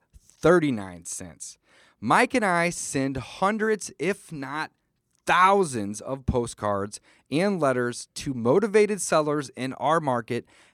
39 cents. Mike and I send hundreds, if not thousands, of postcards and letters to motivated sellers in our market